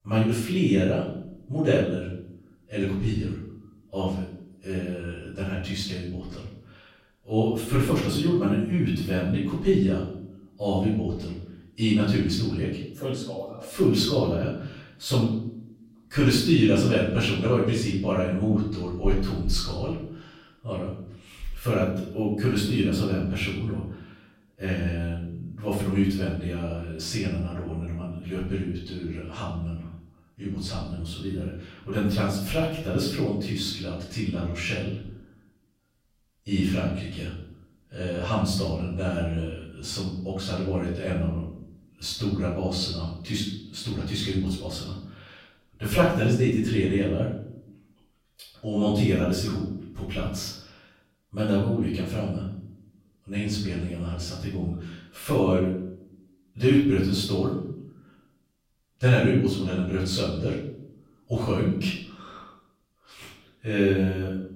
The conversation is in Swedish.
man gjorde flera modeller eller kopior av den här tyska ubåten. Och för det första så gjorde man en utvändig kopia av ubåten i naturlig storlek. Fullskala. Fullskala ja. Som kunde styras av en person. Det var i princip bara en motor och ett tomt skal. Ja, för att, och kunde styras av en person då. Det var för de utvändiga scenerna då när man löper ut ur hamnen ubåtshamnen och så vidare. Och den transfraktades från Tyskland till La Rochelle i Frankrike. Eh, hamnstaden där eh, som också hade varit en av de stora, baserna, tysk, stora tyska ubåtsbaserna. Den fraktades dit i tre delar och monterades ihop på plats. Men där var olyckan framme när inspelningarna hade satt igång. För det utbröt en storm. Den här ubåtsmodellen bröt sönder och sjönk.